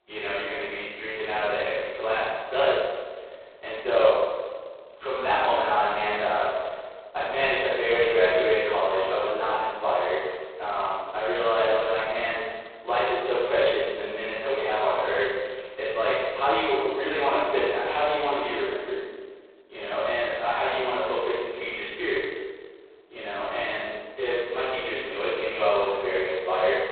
you know you're gonna be drinking out of that empty glass of suds and so from that moment on man uh, I managed to barely graduated college I was not inspired. Um, i realized i'm like man life is so precious in the minutes that we have on earth it's like how do you really want to spend that how do you want to be remembered you know and how do you want to focus and feed your spirit you know and it, my teachers knew it they knew i wasn't very inspired